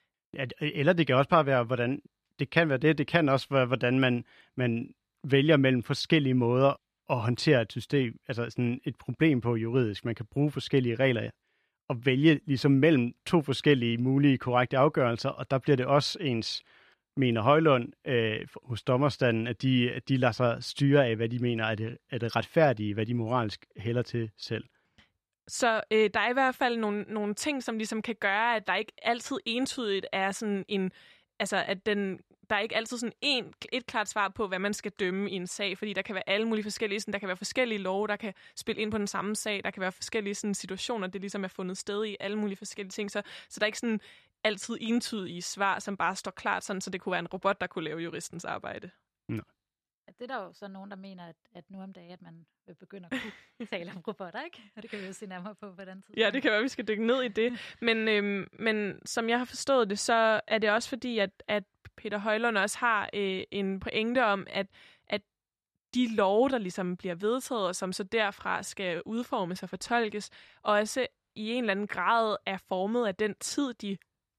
Ja, eller det kan også bare være, hvordan det kan være det. Det kan også være, hvordan man, man vælger mellem forskellige måder at håndtere et system, altså sådan et problem på juridisk. Man kan bruge forskellige regler og vælge ligesom mellem to forskellige mulige korrekte afgørelser, og der bliver det også ens Mener højlund øh, hos dommerstanden, at de at de lader sig styre af, hvad de mener, at det at de retfærdigt, hvad de moralsk hælder til selv. Så øh, der er i hvert fald nogle, nogle ting, som ligesom kan gøre, at der ikke altid entydigt er sådan en, altså, at den, der er ikke altid sådan en, et klart svar på, hvad man skal dømme i en sag, fordi der kan være alle mulige forskellige sådan. Der kan være forskellige love, der kan spille ind på den samme sag, der kan være forskellige sådan, situationer, det ligesom er fundet sted i alle mulige forskellige ting. Så, så der er ikke sådan altid entydige svar, som bare står klart, sådan, så det kunne være en robot, der kunne lave juristens arbejde. Nej. Ja, det Er det jo sådan nogen, der mener, at, at nu om dagen, at man begynder at kunne tale om robotter, ikke? Og det kan vi jo se nærmere på på den tid. Ja, der. det kan være, at vi skal dykke ned i det. Men, øhm, men som jeg har forstået det, så er det også fordi, at, at Peter Højlund også har øh, en pointe om, at, at de lov, der ligesom bliver vedtaget, og som så derfra skal udformes og fortolkes, også i en eller anden grad er formet af den tid, de